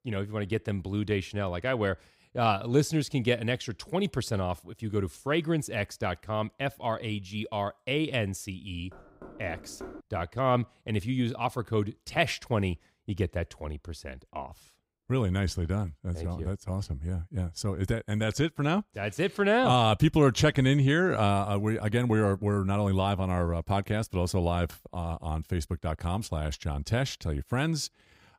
you know, if you want to get them Blue dé Chanel like I wear, uh, listeners can get an extra 20% off if you go to FragranceX.com, F-R-A-G-R-A-N-C-E-X.com. And if you use offer code TESH20, you get that 20% off really nicely done. That's, Thank awesome. You. that's awesome yeah yeah so is that and that's it for now that's it for now uh, people are checking in here uh, we again we are we're not only live on our uh, podcast but also live uh, on facebook.com slash John Tesh tell your friends